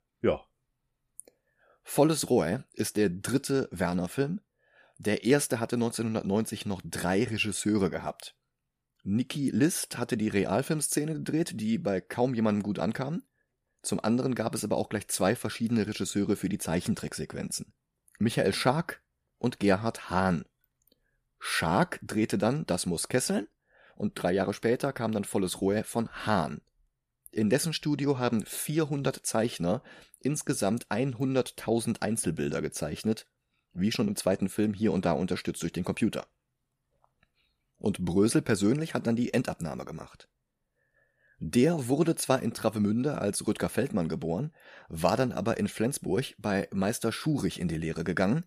Ja. Volles Rohe ist der dritte Werner-Film. Der erste hatte 1990 noch drei Regisseure gehabt. Niki List hatte die Realfilmszene gedreht, die bei kaum jemandem gut ankam. Zum anderen gab es aber auch gleich zwei verschiedene Regisseure für die Zeichentricksequenzen. Michael Schark und Gerhard Hahn. Schark drehte dann Das Muss Kesseln und drei Jahre später kam dann Volles Ruhe« von Hahn. In dessen Studio haben 400 Zeichner insgesamt 100.000 Einzelbilder gezeichnet wie schon im zweiten Film hier und da unterstützt durch den Computer. Und Brösel persönlich hat dann die Endabnahme gemacht. Der wurde zwar in Travemünde als Rüdger Feldmann geboren, war dann aber in Flensburg bei Meister Schurich in die Lehre gegangen.